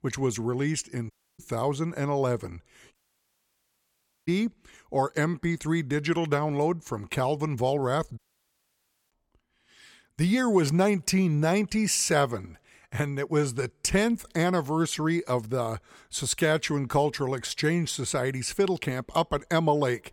which was released in 2011. CD or MP3 digital download from CalvinVolrath.com. The year was 1997, and it was the 10th anniversary of the Saskatchewan Cultural Exchange Society's Fiddle Camp up at Emma Lake.